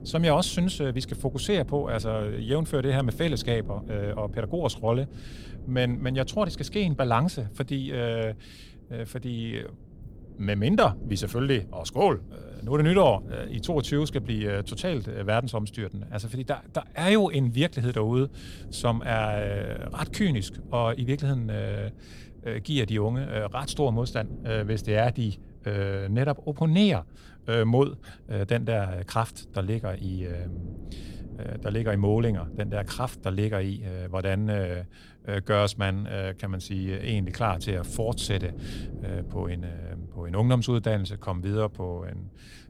som jeg også synes, øh, vi skal fokusere på, altså jævnføre det her med fællesskaber øh, og pædagogers rolle. Men, men jeg tror, det skal ske en balance, fordi, øh, fordi med mindre vi selvfølgelig, og skål, øh, nu er det nytår, øh, i 2022 skal blive øh, totalt øh, verdensomstyrtende. Altså fordi der, der er jo en virkelighed derude, som er øh, ret kynisk og i virkeligheden... Øh, giver de unge ret stor modstand, hvis det er, de netop opponerer mod den der kraft, der ligger, i, der ligger i målinger, den der kraft, der ligger i, hvordan gørs man, kan man sige, egentlig klar til at fortsætte på en, på en ungdomsuddannelse, komme videre på en